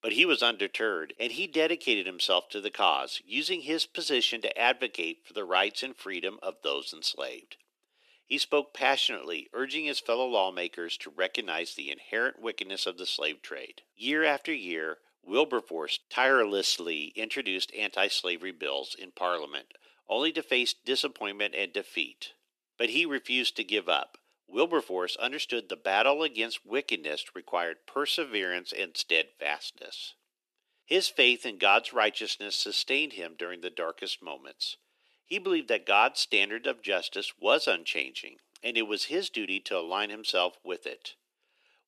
But he was undeterred, and he dedicated himself to the cause, using his position to advocate for the rights and freedom of those enslaved. He spoke passionately, urging his fellow lawmakers to recognize the inherent wickedness of the slave trade. Year after year, Wilberforce tirelessly introduced anti slavery bills in Parliament. Only to face disappointment and defeat. But he refused to give up. Wilberforce understood the battle against wickedness required perseverance and steadfastness. His faith in God's righteousness sustained him during the darkest moments. He believed that God's standard of justice was unchanging, and it was his duty to align himself with it.